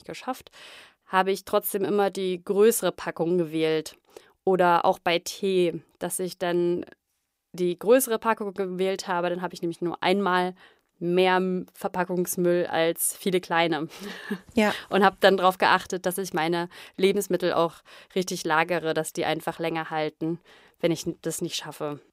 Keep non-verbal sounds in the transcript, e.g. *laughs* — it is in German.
geschafft, habe ich trotzdem immer die größere Packung gewählt. Oder auch bei Tee, dass ich dann die größere Packung gewählt habe, dann habe ich nämlich nur einmal. Mehr Verpackungsmüll als viele kleine. *laughs* ja. Und habe dann darauf geachtet, dass ich meine Lebensmittel auch richtig lagere, dass die einfach länger halten, wenn ich das nicht schaffe.